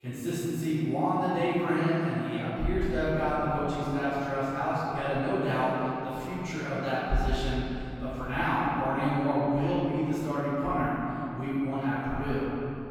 Consistency won the day for him, and he appears to have gotten the coaching staff's trust. Alex Paquetta, no doubt, the future of that position. But for now, Barney Amore will be the starting punter week one at Purdue.